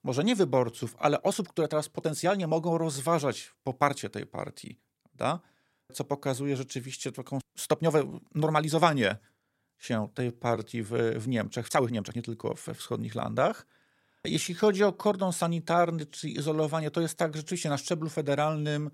może nie wyborców, ale osób, które teraz potencjalnie mogą rozważać poparcie tej partii. Prawda? Co pokazuje rzeczywiście taką stopniowe normalizowanie. Się tej partii w, w Niemczech, w całych Niemczech, nie tylko we wschodnich landach. Jeśli chodzi o kordon sanitarny, czy izolowanie, to jest tak rzeczywiście na szczeblu federalnym: